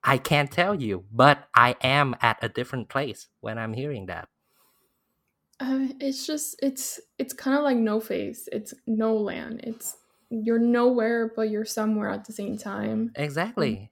i can't tell you. but i am at a different place when i'm hearing that. Uh, it's just it's it's kind of like no face. it's no land. it's you're nowhere but you're somewhere at the same time. exactly.